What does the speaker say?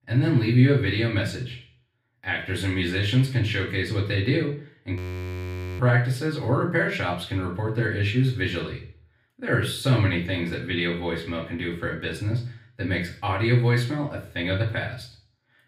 and then leave you a video message Actors and musicians can showcase what they do, and callers practices or repair shops can report their issues visually. There are so many things that video voicemail can do for a business that makes audio voicemail a thing of the past.